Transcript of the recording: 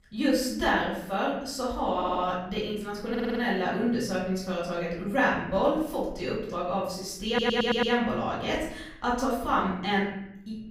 Just därför så har det internationella undersökningsföretaget Ramble fått i uppdrag av Systembolaget att ta fram en